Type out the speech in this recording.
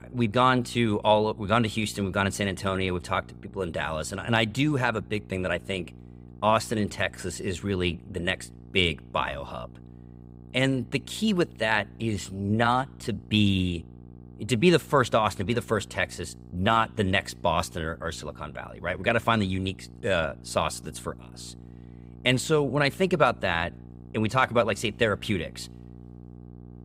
we've gone to all, we've gone to Houston, we've gone to San Antonio, we've talked to people in Dallas, and, and I do have a big thing that I think Austin and Texas is really the next big bio hub. And the key with that is not to be to be the first Austin, be the first Texas, not the next Boston or, or Silicon Valley, right? We have got to find the unique uh, sauce that's for us and so when i think about that and we talk about like say therapeutics